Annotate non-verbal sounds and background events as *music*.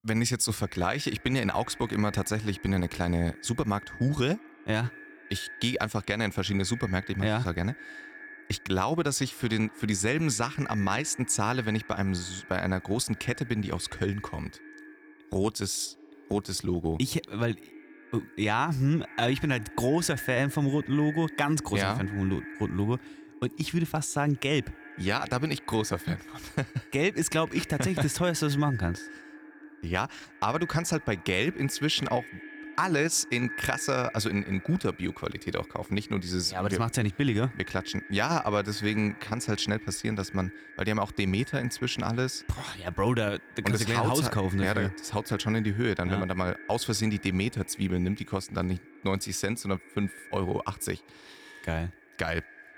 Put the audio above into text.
wenn ich es jetzt so vergleiche, ich bin ja in Augsburg immer tatsächlich, ich bin ja eine kleine Supermarkt-Hure. Ja. Ich gehe einfach gerne in verschiedene Supermärkte, ich mache ja. das gerne. Ich glaube, dass ich für, den, für dieselben Sachen am meisten zahle, wenn ich bei, einem, bei einer großen Kette bin, die aus Köln kommt. Rotes, rotes Logo. Ich, weil... Ja, hm, aber ich bin halt großer Fan vom roten Logo, ganz großer ja. Fan vom roten Logo und ich würde fast sagen gelb. Ja, da bin ich großer Fan von. *laughs* gelb ist glaube ich tatsächlich das *laughs* teuerste, was du machen kannst. Ja, aber du kannst halt bei gelb inzwischen auch... Alles in krasser, also in, in guter Bioqualität auch kaufen. Nicht nur dieses. Ja, aber das macht ja nicht billiger. Wir klatschen. Ja, aber deswegen kann es halt schnell passieren, dass man. Weil die haben auch Demeter inzwischen alles. Boah, ja, Bro, da kannst du Haus kaufen. Ja, hier. das haut halt schon in die Höhe. Dann ja. Wenn man da mal aus Versehen die Demeter-Zwiebeln nimmt, die kosten dann nicht 90 Cent, sondern 5,80 Euro. Geil. Geil.